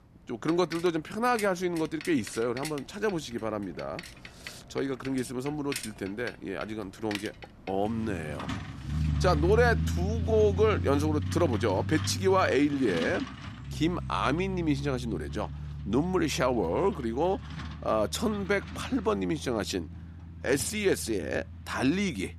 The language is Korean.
그런 것들도 좀 편하게 할수 있는 것들이 꽤 있어요. 한번 찾아보시기 바랍니다. 저희가 그런 게 있으면 선물로 드릴 텐데, 예, 아직은 들어온 게 없네요. 자, 노래 두 곡을 연속으로 들어보죠. 배치기와 에일리의 김아미 님이 신청하신 노래죠. 눈물의 샤워, 그리고, 어, 1108번 님이 신청하신 SES의 달리기